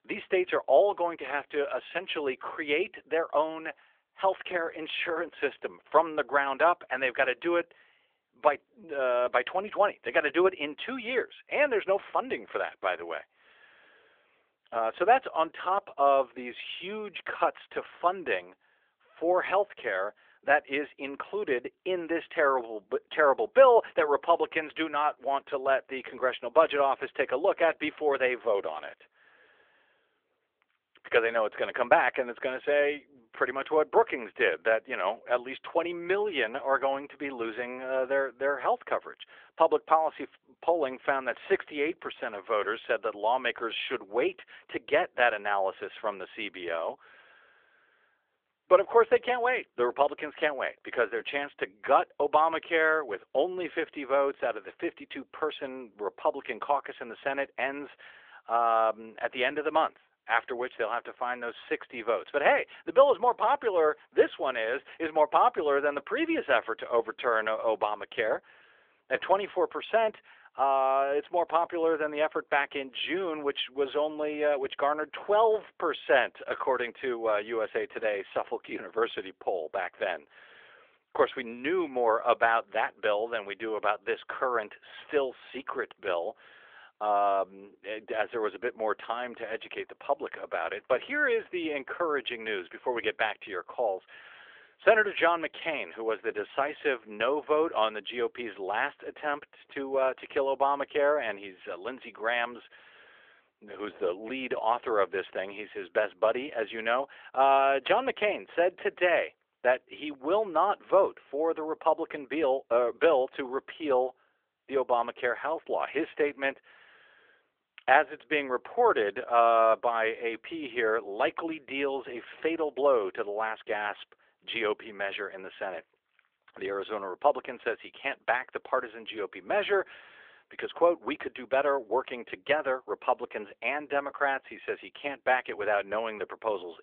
these states are all going to have to essentially create their own healthcare insurance system from the ground up. And they've got to do it by, uh, by 2020. They've got to do it in two years. And there's no funding for that, by the way. Uh, so that's on top of these huge cuts to funding. For health care, that is included in this terrible, terrible bill that Republicans do not want to let the Congressional Budget Office take a look at before they vote on it. Because they know it's going to come back and it's going to say pretty much what Brookings did that, you know, at least 20 million are going to be losing uh, their, their health coverage. Public policy f- polling found that 68% of voters said that lawmakers should wait to get that analysis from the CBO but of course they can't wait the republicans can't wait because their chance to gut obamacare with only 50 votes out of the 52-person republican caucus in the senate ends um, at the end of the month after which they'll have to find those 60 votes but hey the bill is more popular this one is is more popular than the previous effort to overturn o- obamacare at 24% uh, it's more popular than the effort back in june which was only uh, which garnered 12% according to uh, usa today suffolk university poll back then of course we knew more about that bill than we do about this current still secret bill um, as there was a bit more time to educate the public about it but here is the encouraging news before we get back to your calls Senator John McCain, who was the decisive no vote on the GOP's last attempt to uh, to kill Obamacare, and he's uh, Lindsey Graham's, who's the lead author of this thing. He's his best buddy, as you know. Uh, John McCain said today that he will not vote for the Republican bill uh, bill to repeal the Obamacare health law. His statement, as it's being reported uh, by AP here, likely deals a fatal blow to the last gasp. GOP measure in the Senate. The Arizona Republican says he can't back the partisan GOP measure because, quote, we could do better working together, Republicans and Democrats. He says he can't back it without knowing the proposal's